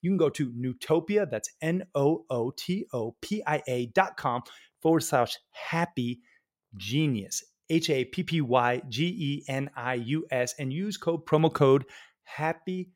You can go to Nutopia, that's N O O T O P I A dot com forward slash Happy Genius H A P P Y G E N I U S, and use code promo code Happy.